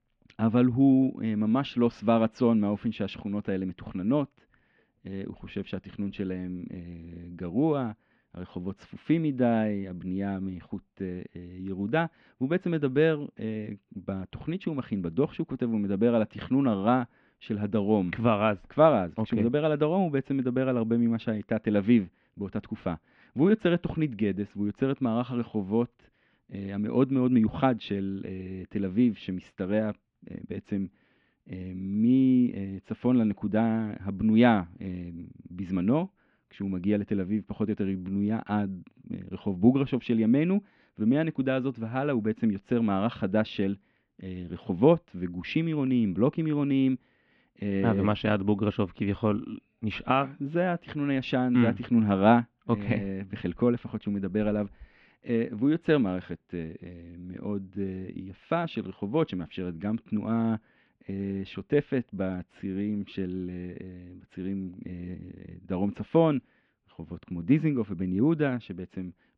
אבל הוא uh, ממש לא שבע רצון מהאופן שהשכונות האלה מתוכננות. Uh, הוא חושב שהתכנון שלהם uh, גרוע. הרחובות צפופים מדי, הבנייה מאיכות אה, ירודה. והוא בעצם מדבר, אה, בתוכנית שהוא מכין, בדוח שהוא כותב, הוא מדבר על התכנון הרע של הדרום. כבר אז. כבר אז. אוקיי. וכשהוא מדבר על הדרום, הוא בעצם מדבר על הרבה ממה שהייתה תל אביב באותה תקופה. והוא יוצר את תוכנית גדס, והוא יוצר את מערך הרחובות אה, המאוד מאוד מיוחד של אה, תל אביב, שמשתרע אה, בעצם אה, מצפון לנקודה הבנויה אה, בזמנו. כשהוא מגיע לתל אביב, פחות או יותר היא בנויה עד רחוב בוגרשוב של ימינו, ומהנקודה הזאת והלאה הוא בעצם יוצר מערך חדש של אה, רחובות וגושים עירוניים, בלוקים עירוניים. אה, אה ומה שעד בוגרשוב כביכול נשאר? זה התכנון הישן, mm. זה התכנון הרע, בחלקו אוקיי. אה, לפחות שהוא מדבר עליו. אה, והוא יוצר מערכת אה, אה, מאוד יפה של רחובות, שמאפשרת גם תנועה... שוטפת בצירים של, בצירים דרום-צפון, רחובות כמו דיזינגוף ובן יהודה, שבעצם